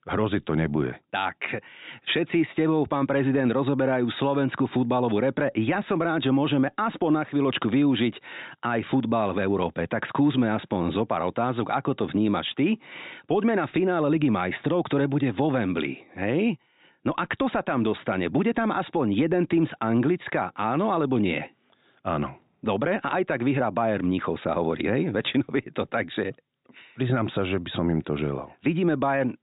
Hroziť to nebude. Tak, všetci s tebou, pán prezident, rozoberajú slovenskú futbalovú repre. Ja som rád, že môžeme aspoň na chvíľočku využiť aj futbal v Európe. Tak skúsme aspoň zo pár otázok, ako to vnímaš ty. Poďme na finále Ligy majstrov, ktoré bude vo Vembli. No a kto sa tam dostane? Bude tam aspoň jeden tím z Anglicka? Áno alebo nie? Áno. Dobre, a aj tak vyhrá Bayern Mníchov, sa hovorí. Hej? Väčšinou je to tak, že... Priznám sa, že by som im to želal. Vidíme Bayern